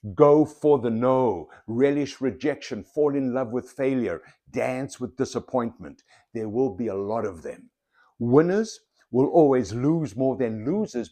go for the no. Relish rejection, fall in love with failure, dance with disappointment. There will be a lot of them. Winners. Will always lose more than losers